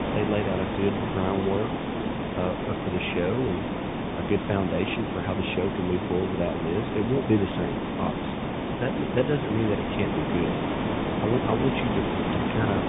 they laid out a good groundwork uh, for the show and a good foundation for how the show can move forward without Liz. It won't be the same, obviously, but that that doesn't mean that it can't be good. I want I want you to, to kind of